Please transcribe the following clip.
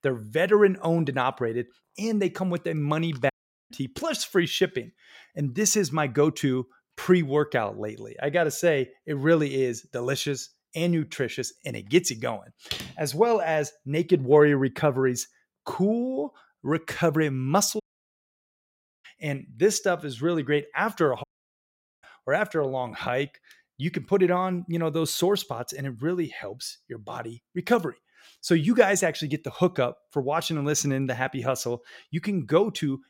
They're veteran owned and operated and they come with a money back guarantee plus free shipping. And this is my go-to pre-workout lately. I got to say it really is delicious. And nutritious, and it gets you going, as well as Naked Warrior Recoveries Cool Recovery Muscle and this stuff is really great after a hard or after a long hike. You can put it on, you know, those sore spots, and it really helps your body recovery. So, you guys actually get the hookup for watching and listening to Happy Hustle. You can go to